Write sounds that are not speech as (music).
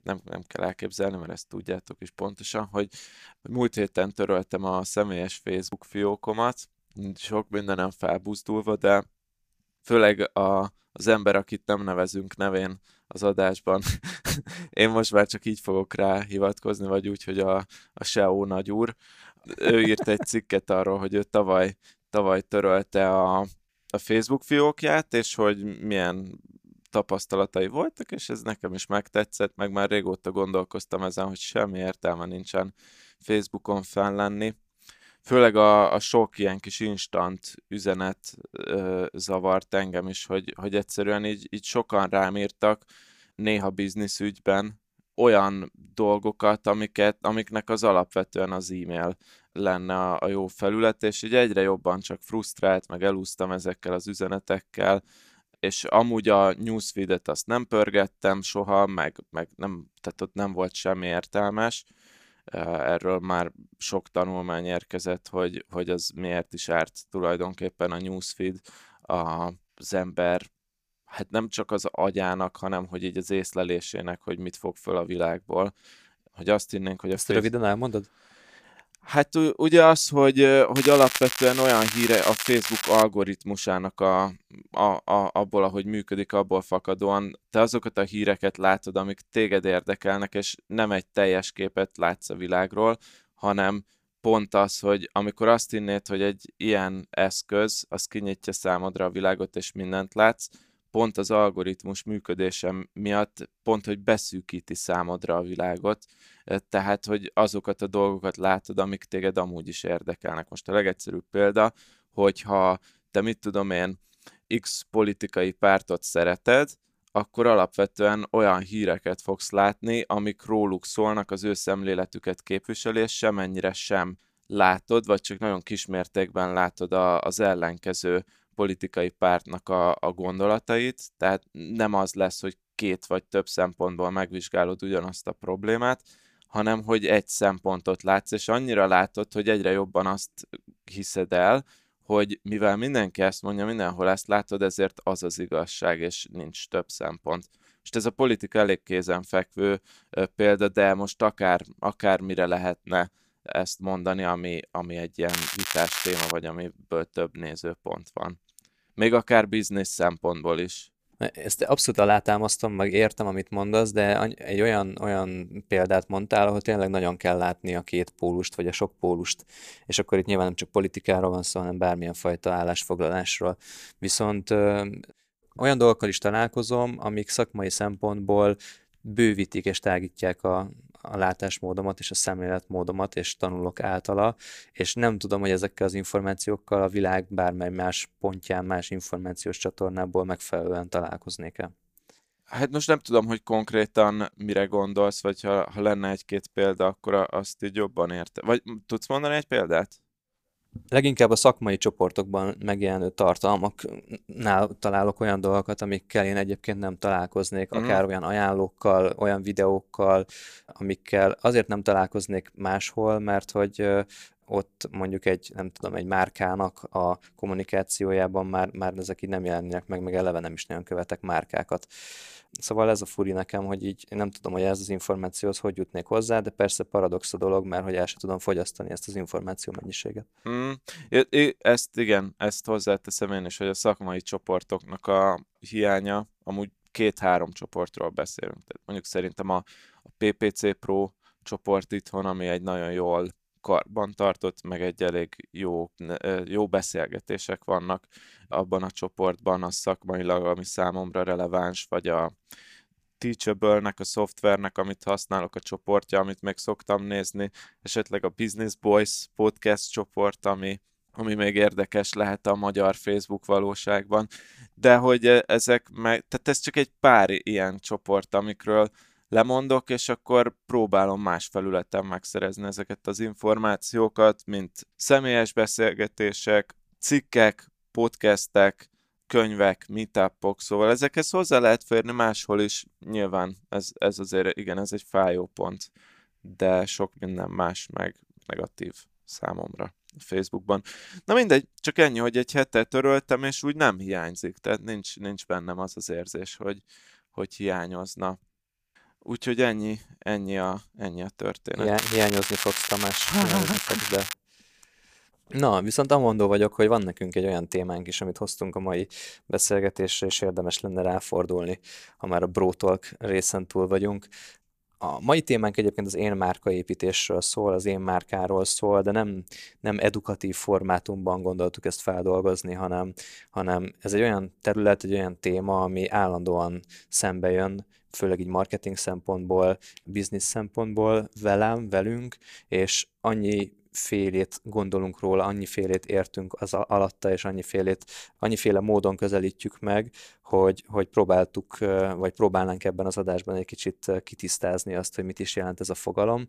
nem, nem kell elképzelni, mert ezt tudjátok is pontosan, hogy múlt héten töröltem a személyes Facebook fiókomat, sok mindenem felbuzdulva, de főleg a, az ember, akit nem nevezünk nevén az adásban, (laughs) én most már csak így fogok rá hivatkozni, vagy úgy, hogy a, a Seó nagyúr, ő írt egy cikket arról, hogy ő tavaly, tavaly törölte a, a Facebook fiókját, és hogy milyen tapasztalatai voltak, és ez nekem is megtetszett, meg már régóta gondolkoztam ezen, hogy semmi értelme nincsen Facebookon fenn lenni. Főleg a, a sok ilyen kis instant üzenet ö, zavart engem is, hogy, hogy egyszerűen így, így sokan rámírtak írtak néha biznisz ügyben. Olyan dolgokat, amiket, amiknek az alapvetően az e-mail lenne a jó felület, és így egyre jobban csak frusztrált, meg elúztam ezekkel az üzenetekkel. És amúgy a newsfeedet azt nem pörgettem soha, meg, meg nem tehát ott nem volt semmi értelmes. Erről már sok tanulmány érkezett, hogy, hogy az miért is árt tulajdonképpen a newsfeed az ember hát nem csak az agyának, hanem hogy így az észlelésének, hogy mit fog föl a világból. Hogy azt hinnénk, hogy... A azt. a Facebook... röviden elmondod? Hát ugye az, hogy, hogy alapvetően olyan híre a Facebook algoritmusának a, a, a, abból, ahogy működik, abból fakadóan, te azokat a híreket látod, amik téged érdekelnek, és nem egy teljes képet látsz a világról, hanem pont az, hogy amikor azt hinnéd, hogy egy ilyen eszköz, az kinyitja számodra a világot, és mindent látsz, pont az algoritmus működésem miatt, pont hogy beszűkíti számodra a világot. Tehát, hogy azokat a dolgokat látod, amik téged amúgy is érdekelnek. Most a legegyszerűbb példa, hogyha te mit tudom én, X politikai pártot szereted, akkor alapvetően olyan híreket fogsz látni, amik róluk szólnak, az ő szemléletüket képviselés sem, sem látod, vagy csak nagyon kismértékben látod a- az ellenkező, politikai pártnak a gondolatait, tehát nem az lesz, hogy két vagy több szempontból megvizsgálod ugyanazt a problémát, hanem hogy egy szempontot látsz, és annyira látod, hogy egyre jobban azt hiszed el, hogy mivel mindenki ezt mondja, mindenhol ezt látod, ezért az az igazság, és nincs több szempont. És ez a politika elég kézenfekvő példa, de most akár mire lehetne ezt mondani, ami, ami egy ilyen vitás téma, vagy amiből több nézőpont van még akár biznisz szempontból is. Ezt abszolút alátámasztom, meg értem, amit mondasz, de egy olyan, olyan példát mondtál, ahol tényleg nagyon kell látni a két pólust, vagy a sok pólust, és akkor itt nyilván nem csak politikára van szó, hanem bármilyen fajta állásfoglalásról. Viszont ö, olyan dolgokkal is találkozom, amik szakmai szempontból bővítik és tágítják a a látásmódomat és a szemléletmódomat, és tanulok általa, és nem tudom, hogy ezekkel az információkkal a világ bármely más pontján, más információs csatornából megfelelően találkoznék el. Hát most nem tudom, hogy konkrétan mire gondolsz, vagy ha, ha lenne egy-két példa, akkor azt így jobban érte. Vagy tudsz mondani egy példát? Leginkább a szakmai csoportokban megjelenő tartalmaknál találok olyan dolgokat, amikkel én egyébként nem találkoznék. Mm. Akár olyan ajánlókkal, olyan videókkal, amikkel azért nem találkoznék máshol, mert hogy ott mondjuk egy, nem tudom, egy márkának a kommunikációjában már, már ezek így nem jelennek meg, meg eleve nem is nagyon követek márkákat. Szóval ez a furi nekem, hogy így én nem tudom, hogy ez az információhoz hogy jutnék hozzá, de persze paradox a dolog, mert hogy el sem tudom fogyasztani ezt az információ mennyiséget. Ez mm. Ezt igen, ezt hozzáteszem én is, hogy a szakmai csoportoknak a hiánya, amúgy két-három csoportról beszélünk. mondjuk szerintem a, a PPC Pro csoport itthon, ami egy nagyon jól karban tartott, meg egy elég jó, jó, beszélgetések vannak abban a csoportban, a szakmailag, ami számomra releváns, vagy a Teachable-nek, a szoftvernek, amit használok, a csoportja, amit meg szoktam nézni, esetleg a Business Boys podcast csoport, ami, ami még érdekes lehet a magyar Facebook valóságban, de hogy ezek meg, tehát ez csak egy pár ilyen csoport, amikről lemondok, és akkor próbálom más felületen megszerezni ezeket az információkat, mint személyes beszélgetések, cikkek, podcastek, könyvek, meetupok, szóval ezekhez hozzá lehet férni máshol is. Nyilván ez, ez azért, igen, ez egy fájó pont, de sok minden más meg negatív számomra Facebookban. Na mindegy, csak ennyi, hogy egy hete töröltem, és úgy nem hiányzik, tehát nincs, nincs bennem az az érzés, hogy, hogy hiányozna. Úgyhogy ennyi, ennyi, a, ennyi a történet. Hi- hiányozni fogsz, Tamás. Hiányozni fogsz, de. Na, viszont amondó vagyok, hogy van nekünk egy olyan témánk is, amit hoztunk a mai beszélgetésre, és érdemes lenne ráfordulni, ha már a Brotalk részen túl vagyunk. A mai témánk egyébként az én márkaépítésről szól, az én márkáról szól, de nem, nem edukatív formátumban gondoltuk ezt feldolgozni, hanem, hanem ez egy olyan terület, egy olyan téma, ami állandóan szembe jön főleg így marketing szempontból, biznisz szempontból velem, velünk, és annyi félét gondolunk róla, annyi félét értünk az alatta, és annyi félét, annyiféle módon közelítjük meg, hogy, hogy próbáltuk, vagy próbálnánk ebben az adásban egy kicsit kitisztázni azt, hogy mit is jelent ez a fogalom.